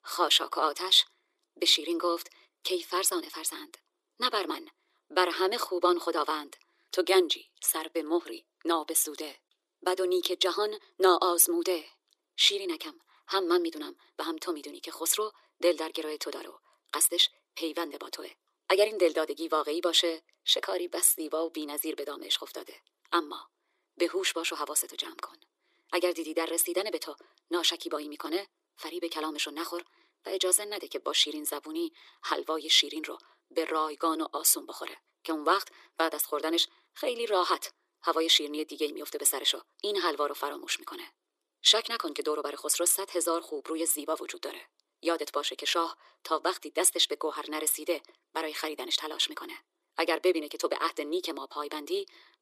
خاشاک و آتش به شیرین گفت کی فرزان فرزند نه بر من بر همه خوبان خداوند تو گنجی سر به مهری نابسوده بد و نیک جهان ناآزموده شیری نکم، هم من میدونم و هم تو میدونی که خسرو دل در گروه تو داره قصدش پیوند با توه اگر این دلدادگی واقعی باشه شکاری بس زیبا و بی نظیر به دامش افتاده اما به هوش باش و حواستو جمع کن اگر دیدی در رسیدن به تو ناشکی میکنه فریب کلامشو نخور و اجازه نده که با شیرین زبونی حلوای شیرین رو به رایگان و آسون بخوره که اون وقت بعد از خوردنش خیلی راحت هوای شیرنی دیگه ای میفته به سرش و این حلوا رو فراموش میکنه شک نکن که دور و بر خسرو صد هزار خوب روی زیبا وجود داره یادت باشه که شاه تا وقتی دستش به گوهر نرسیده برای خریدنش تلاش میکنه اگر ببینه که تو به عهد نیک ما پایبندی